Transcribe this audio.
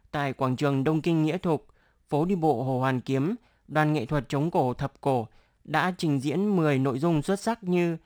tại quảng trường Đông Kinh Nghĩa Thục, phố đi bộ Hồ Hoàn Kiếm, đoàn nghệ thuật chống cổ thập cổ đã trình diễn 10 nội dung xuất sắc như